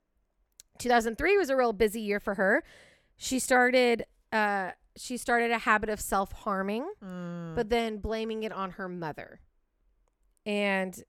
was a real busy year for her she started uh she started a habit of self-harming mm. but then blaming it on her mother and